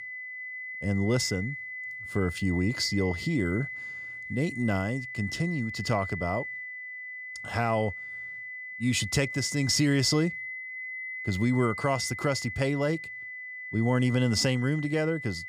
and listen for a few weeks, you'll hear Nate and I continue to talk about how. You should take this thing seriously, because we were across the crusty pay lake. We weren't even in the same room together, because